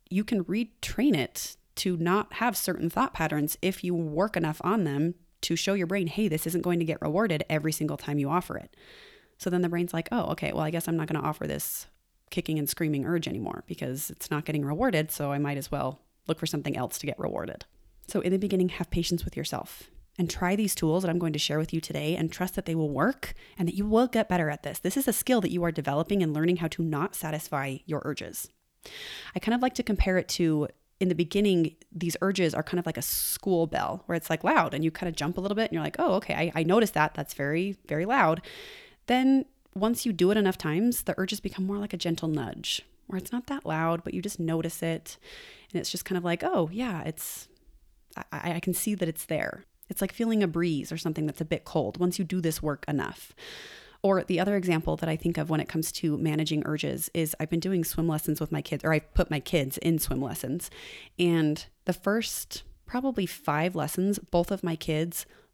You can retrain it to not have certain thought patterns if you work enough on them to show your brain, hey, this isn't going to get rewarded every single time you offer it. So then the brain's like, oh, okay, well, I guess I'm not going to offer this kicking and screaming urge anymore because it's not getting rewarded. So I might as well look for something else to get rewarded. So, in the beginning, have patience with yourself and try these tools that I'm going to share with you today and trust that they will work and that you will get better at this. This is a skill that you are developing and learning how to not satisfy your urges i kind of like to compare it to in the beginning these urges are kind of like a school bell where it's like loud and you kind of jump a little bit and you're like oh okay I, I noticed that that's very very loud then once you do it enough times the urges become more like a gentle nudge where it's not that loud but you just notice it and it's just kind of like oh yeah it's i, I can see that it's there it's like feeling a breeze or something that's a bit cold once you do this work enough or the other example that I think of when it comes to managing urges is I've been doing swim lessons with my kids or I've put my kids in swim lessons and the first probably 5 lessons both of my kids